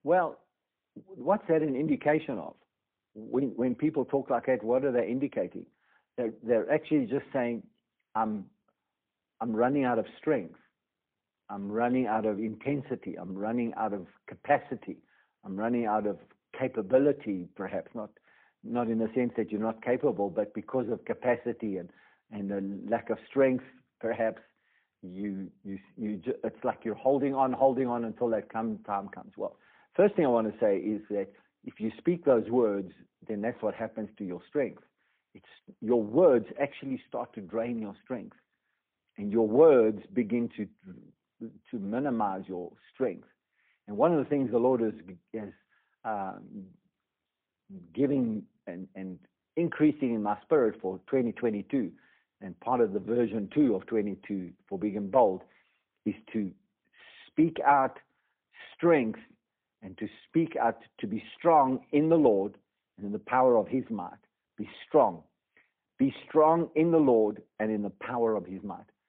Well, what's that an indication of? When, when people talk like that, what are they indicating? They're, they're actually just saying, "I'm, I'm running out of strength. I'm running out of intensity. I'm running out of capacity. I'm running out of capability. Perhaps not, not in the sense that you're not capable, but because of capacity and." And a lack of strength, perhaps, you, you, you it's like you're holding on, holding on until that come, time comes. Well, first thing I want to say is that if you speak those words, then that's what happens to your strength. It's, your words actually start to drain your strength, and your words begin to, to minimize your strength. And one of the things the Lord is, is uh, giving and, and increasing in my spirit for 2022 and part of the version two of 22 for big and bold is to speak out strength and to speak out to be strong in the lord and in the power of his might be strong be strong in the lord and in the power of his might